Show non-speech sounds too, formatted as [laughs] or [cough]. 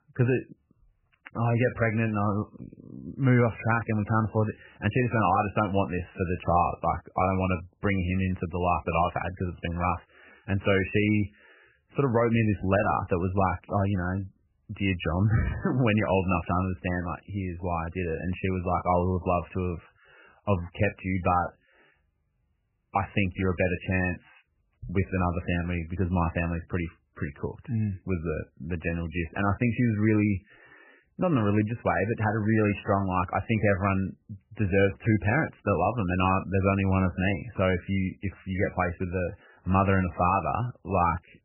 it, oh, you get pregnant and I move off track and we can't afford it. And she just went, oh, I just don't want this for the child. Like, I don't want to bring him into the life that I've had because it's been rough. And so she sort of wrote me this letter that was like, oh, you know, dear John, [laughs] when you're old enough to understand, like, here's why I did it. And she was like, I would have loved to have, have kept you, but. I think you're a better chance with another family because my family's pretty pretty cooked mm. was the the general gist and I think she was really not in the religious way but had a really strong like I think everyone deserves two parents that love them and I, there's only one of me so if you if you get placed with a, a mother and a father like